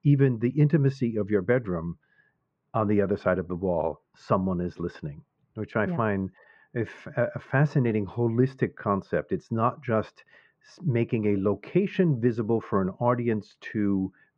even the intimacy of your bedroom, on the other side of the wall, someone is listening. Which I yeah. find a, a fascinating holistic concept. It's not just making a location visible for an audience to